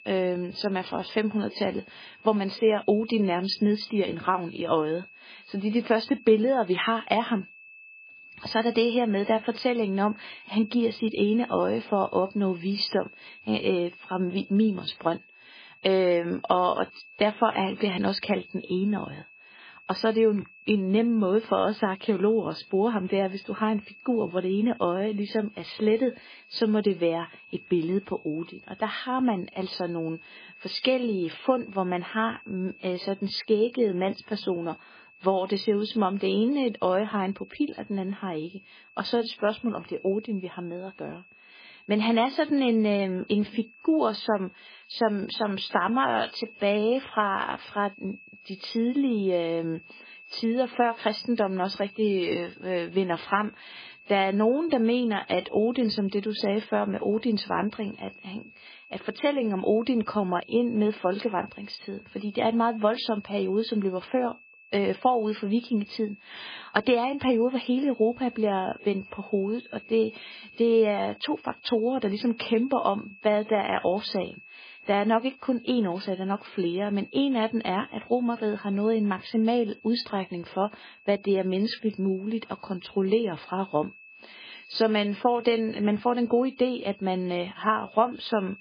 øh, som er fra 500-tallet, hvor man ser Odin oh, nærmest nedstiger en ravn i øjet, så det er de første billeder vi har af ham. Og så er der det her med, der er fortællingen om, at han giver sit ene øje for at opnå visdom fra Mimors brønd. Og derfor bliver han også kaldt den ene øje. Og så er det jo en nem måde for os arkeologer at spore ham, det er, at hvis du har en figur, hvor det ene øje ligesom er slettet, så må det være et billede på Odin. Og der har man altså nogle forskellige fund, hvor man har sådan skækkede mandspersoner hvor det ser ud som om det ene et øje har en pupil, og den anden har ikke. Og så er det spørgsmål, om det er Odin, vi har med at gøre. Men han er sådan en, øh, en figur, som, som, som stammer tilbage fra, fra de tidlige øh, tider, før kristendommen også rigtig øh, vinder frem. Der er nogen, der mener, at Odin, som det du sagde før med Odins vandring, at, at fortællingen om Odin kommer ind med folkevandringstiden. Fordi det er en meget voldsom periode, som løber før, forud for vikingetiden. Og det er en periode, hvor hele Europa bliver vendt på hovedet, og det, det er to faktorer, der ligesom kæmper om, hvad der er årsagen. Der er nok ikke kun én årsag, der er nok flere, men en af dem er, at romeriet har nået en maksimal udstrækning for, hvad det er menneskeligt muligt at kontrollere fra Rom. Så man får den, man får den gode idé, at man har Rom som,